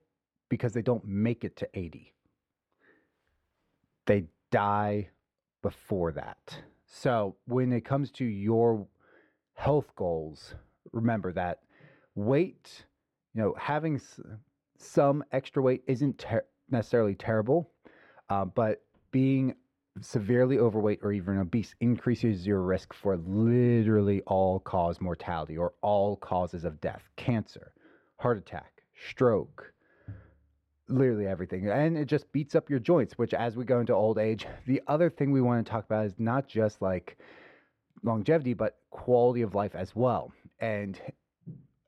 Because they don't make it to 80. They die before that. So when it comes to your health goals, remember that weight, you know, having. Some extra weight isn't ter- necessarily terrible, uh, but being severely overweight or even obese increases your risk for literally all cause mortality or all causes of death cancer, heart attack, stroke, literally everything. And it just beats up your joints, which as we go into old age, the other thing we want to talk about is not just like longevity, but quality of life as well. And